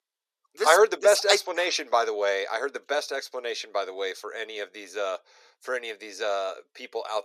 This, I heard the best I- explanation by the way. I heard the best explanation by the way for any of these uh for any of these uh people out